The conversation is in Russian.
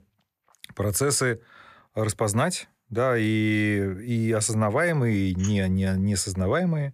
процессы распознать, да, и, и осознаваемые, и неосознаваемые. Не, не